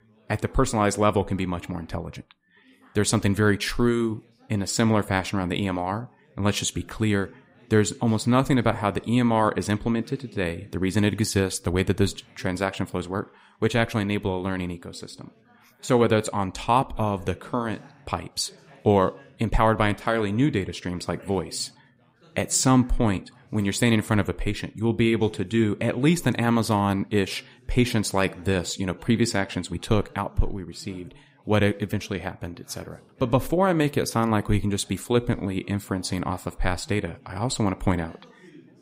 at the personalized level can be much more intelligent. There's something very true in a similar fashion around the EMR. And let's just be clear. There's almost nothing about how the EMR is implemented today. The reason it exists, the way that those transaction flows work. Which actually enable a learning ecosystem. So, whether it's on top of the current pipes or empowered by entirely new data streams like voice, at some point when you're standing in front of a patient, you'll be able to do at least an Amazon ish patients like this, you know, previous actions we took, output we received, what eventually happened, et cetera. But before I make it sound like we can just be flippantly inferencing off of past data, I also want to point out